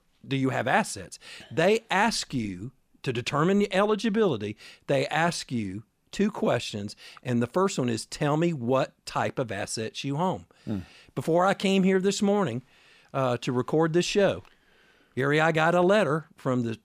do you have assets? They ask you to determine the eligibility, they ask you two questions. And the first one is, tell me what type of assets you own. Mm. Before I came here this morning uh, to record this show, Gary, I got a letter from the